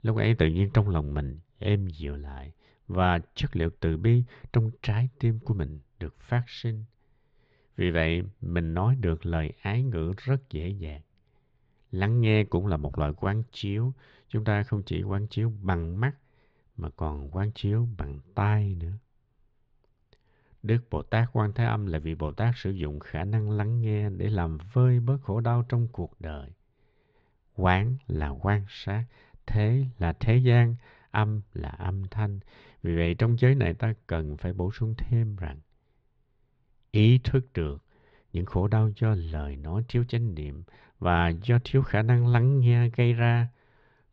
Lúc ấy tự nhiên trong lòng mình êm dịu lại và chất liệu từ bi trong trái tim của mình được phát sinh. Vì vậy, mình nói được lời ái ngữ rất dễ dàng. Lắng nghe cũng là một loại quán chiếu. Chúng ta không chỉ quán chiếu bằng mắt mà còn quán chiếu bằng tay nữa. Đức Bồ Tát Quan Thái Âm là vì Bồ Tát sử dụng khả năng lắng nghe để làm vơi bớt khổ đau trong cuộc đời. Quán là quan sát, thế là thế gian, âm là âm thanh. Vì vậy trong giới này ta cần phải bổ sung thêm rằng ý thức được những khổ đau do lời nói thiếu chánh niệm và do thiếu khả năng lắng nghe gây ra